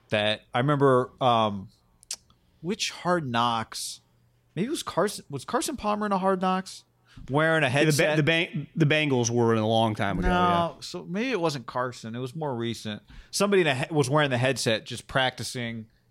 That I remember. Um, which hard knocks maybe it was carson was carson palmer in a hard knocks wearing a headset? Yeah, the bengals ban, the bang, the were in a long time ago no, yeah. so maybe it wasn't carson it was more recent somebody that was wearing the headset just practicing